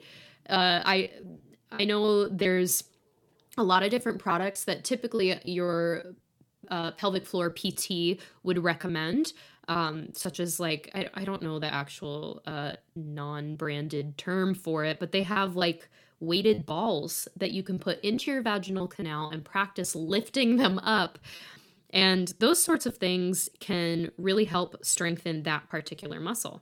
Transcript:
Uh, I I know there's a lot of different products that typically your uh, pelvic floor PT would recommend, um, such as like I I don't know the actual uh, non branded term for it, but they have like weighted balls that you can put into your vaginal canal and practice lifting them up and those sorts of things can really help strengthen that particular muscle